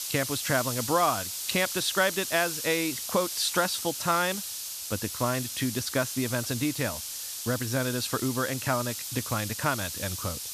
camp was traveling abroad camp described it as a quote stressful time but declined to discuss the events in detail representatives for uber and kalanick declined to comment end quote